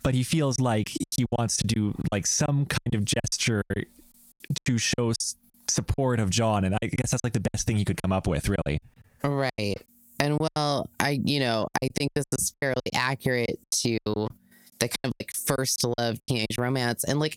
but he feels like he wants to do like some kind of gesture to show s- support of John. And I guess that's like the best thing he could come up with, really. Right. And well, I, you know, I think this is fairly accurate to the kind of like first love teenage romance. And